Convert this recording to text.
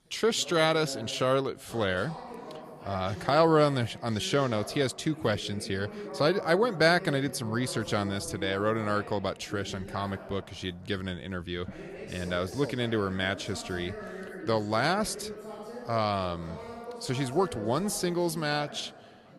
Trish Stratus and Charlotte Flair. Uh, Kyle wrote on the on the show notes. He has two questions here, so I I went back and I did some research on this today. I wrote an article about Trish on Comic Book because she had given an interview, and Ooh. I was looking into her match history. The last. Um, so she's worked one singles match